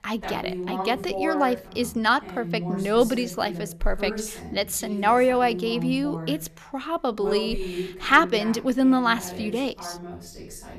I get it. I get that your life is not perfect. Nobody's life is perfect. That scenario I gave you, it's probably happened within the last few days.